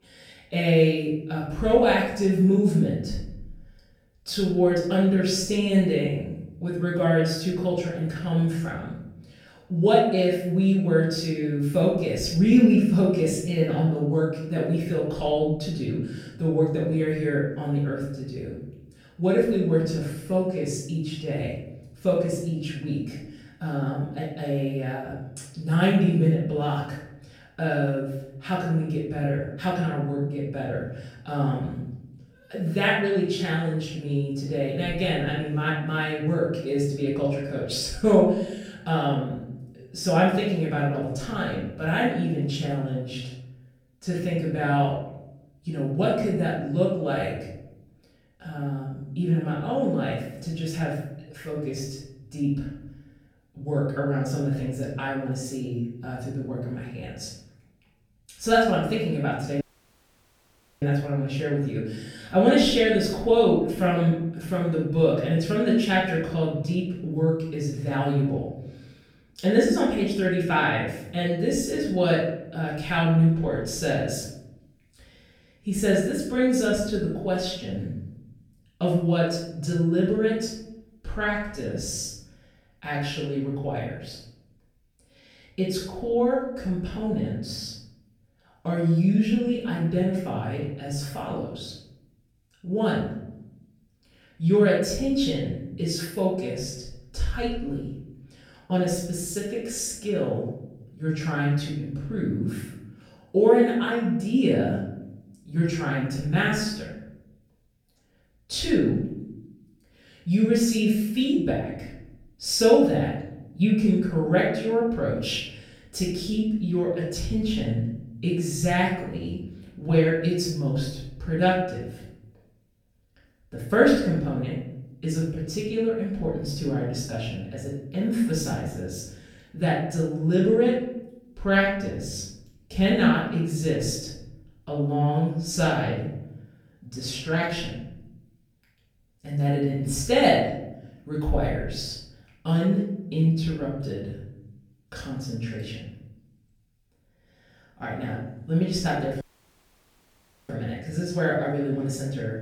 a, a proactive movement towards understanding with regards to culture and come from. What if we were to focus, really focus in on the work that we feel called to do, the work that we are here on the earth to do? What if we were to focus each day, focus each week? Um, a, a uh, 90 minute block of how can we get better how can our work get better um, that really challenged me today now again I mean my, my work is to be a culture coach so um, so I'm thinking about it all the time but I'm even challenged to think about you know what could that look like um, even in my own life to just have focused deep work around some of the things that i want to see uh, through the work of my hands so that's what i'm thinking about today and that's what i want to share with you i want to share this quote from from the book and it's from the chapter called deep work is valuable and this is on page 35 and this is what uh, cal newport says he says this brings us to the question of what deliberate practice actually requires its core components are usually identified as follows. One, your attention is focused tightly on a specific skill you're trying to improve or an idea you're trying to master. Two, you receive feedback so that you can correct your approach to keep your attention exactly where it's most productive the first component is of particular importance to our discussion as it emphasizes that deliberate practice cannot exist alongside distraction and that it instead requires un Interrupted concentration. All right, now let me just stop there for a minute because this is where I really want to center